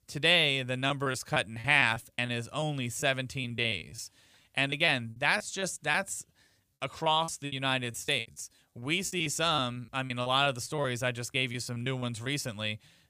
Today, the number is cut in half and is only 17 days. And again, that's just that's across the United States. We see some, I mean, a lot of the stories I just gave you some new ones recently.